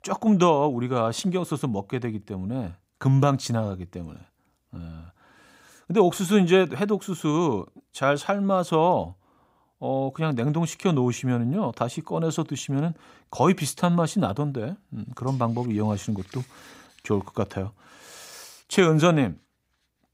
더 우리가 신경 써서 먹게 되기 때문에 금방 지나가기 때문에 그런데 옥수수 이제 해독수수 잘 삶아서 어, 그냥 냉동 시켜 놓으시면은요 다시 꺼내서 드시면은 거의 비슷한 맛이 나던데 음, 그런 방법 을 이용하시는 것도 좋을 것 같아요 최은서님